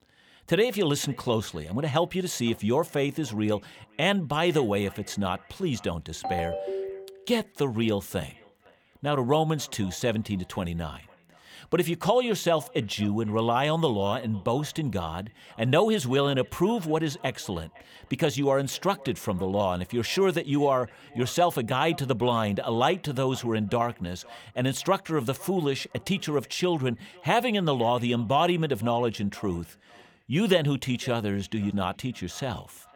Today, if you listen closely, I'm going to help you to see if your faith is real. And by the way, if it's not, please don't despair. Get the real thing. Now to Romans 2 17 to 29. But if you call yourself a Jew and rely on the law and boast in God and know His will and approve what is excellent, because you are instructed from the law, and if you are sure that you are yourself a guide to the blind, a light to those who are in darkness, an instructor of the foolish, a teacher of children, having in the law the embodiment of knowledge and truth, you then who teach others, do you not teach yourself?